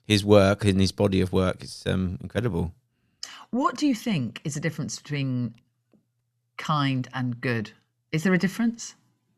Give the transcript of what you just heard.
his work and his body of work. It's um, incredible what do you think is the difference between kind and good is there a difference